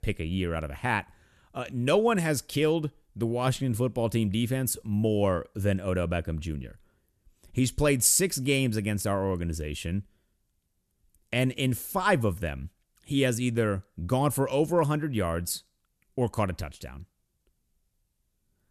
pick a year out of a hat, uh, no one has killed the Washington football team defense more than Odell Beckham Jr. He's played six games against our organization, and in five of them, he has either gone for over 100 yards or caught a touchdown.